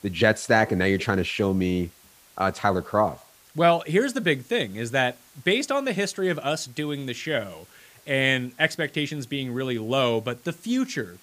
the jet stack and now you're trying to show me uh, tyler croft well here's the big thing is that based on the history of us doing the show and expectations being really low but the future